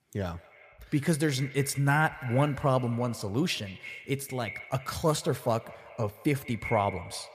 Yeah. Because there's it's not one problem, one solution. It's like a clusterfuck of fifty problems.